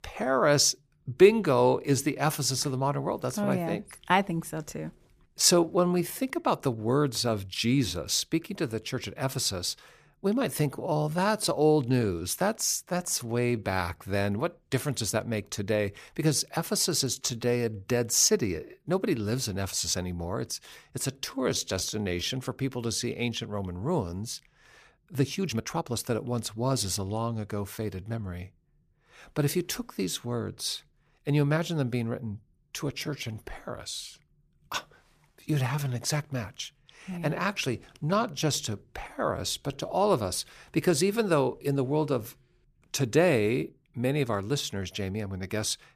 Paris. Bingo is the Ephesus of the modern world. That's oh, what I yeah. think. I think so too. So when we think about the words of Jesus speaking to the church at Ephesus, we might think, "Well, oh, that's old news. That's that's way back then. What difference does that make today?" Because Ephesus is today a dead city. Nobody lives in Ephesus anymore. It's it's a tourist destination for people to see ancient Roman ruins. The huge metropolis that it once was is a long ago faded memory. But if you took these words and you imagine them being written to a church in Paris you'd have an exact match mm-hmm. and actually not just to Paris but to all of us because even though in the world of today many of our listeners Jamie I'm going to guess